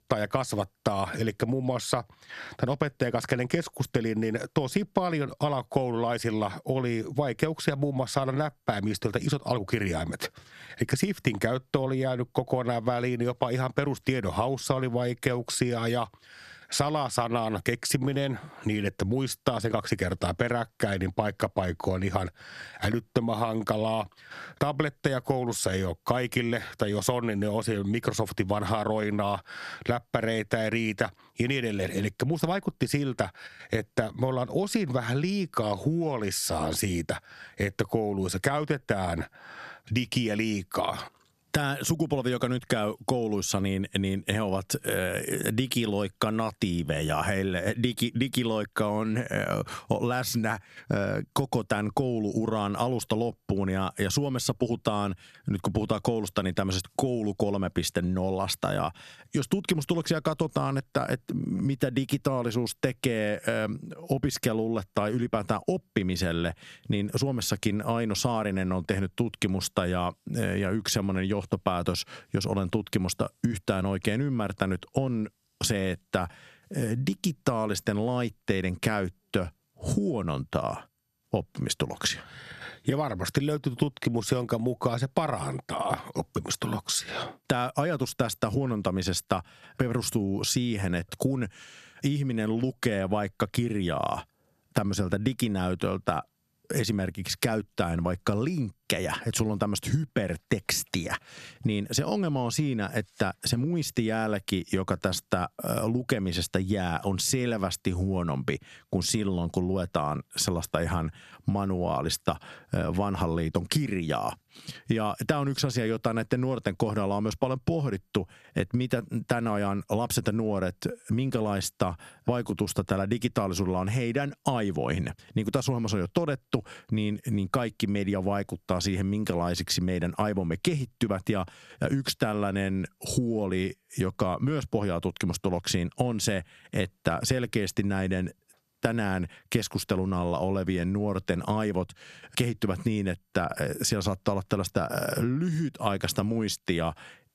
ja kasvattaa. Eli muun muassa tämän opettajakaskelen keskustelin, niin tosi paljon alakoululaisilla oli vaikeuksia muun muassa saada näppäimistöltä isot alkukirjaimet. Eli siftin käyttö oli jäänyt kokonaan väliin, jopa ihan perustiedon haussa oli vaikeuksia ja salasanan keksiminen niin, että muistaa se kaksi kertaa peräkkäin, niin paikka on ihan älyttömän hankalaa. Tabletteja koulussa ei ole kaikille, tai jos on, niin ne on osin Microsoftin vanhaa roinaa, läppäreitä ei riitä ja niin edelleen. Eli minusta vaikutti siltä, että me ollaan osin vähän liikaa huolissaan siitä, että kouluissa käytetään. Digiä liikaa. Tämä sukupolvi, joka nyt käy kouluissa, niin, niin he ovat digiloikka-natiiveja. Heille digi, digiloikka on, on läsnä koko tämän kouluuran alusta loppuun ja, ja Suomessa puhutaan, nyt kun puhutaan koulusta, niin tämmöisestä koulu 30 ja jos tutkimustuloksia katsotaan, että, että mitä digitaalisuus tekee opiskelulle tai ylipäätään oppimiselle, niin Suomessakin Aino Saarinen on tehnyt tutkimusta ja, ja yksi semmoinen johtopäätös, jos olen tutkimusta yhtään oikein ymmärtänyt, on se, että digitaalisten laitteiden käyttö huonontaa oppimistuloksia. Ja varmasti löytyy tutkimus, jonka mukaan se parantaa oppimistuloksia. Tämä ajatus tästä huonontamisesta perustuu siihen, että kun ihminen lukee vaikka kirjaa tämmöiseltä diginäytöltä, Esimerkiksi käyttäen vaikka linkkejä, että sulla on tämmöistä hypertekstiä, niin se ongelma on siinä, että se muistijälki, joka tästä lukemisesta jää, on selvästi huonompi kuin silloin, kun luetaan sellaista ihan manuaalista vanhan liiton kirjaa. Ja tämä on yksi asia, jota näiden nuorten kohdalla on myös paljon pohdittu, että mitä tämän ajan lapset ja nuoret, minkälaista vaikutusta tällä digitaalisuudella on heidän aivoihin. Niin kuin tässä on jo todettu, niin, niin kaikki media vaikuttaa siihen, minkälaisiksi meidän aivomme kehittyvät. Ja, ja yksi tällainen huoli, joka myös pohjaa tutkimustuloksiin, on se, että selkeästi näiden tänään keskustelun alla olevien nuorten aivot kehittyvät niin, että siellä saattaa olla tällaista lyhytaikaista muistia.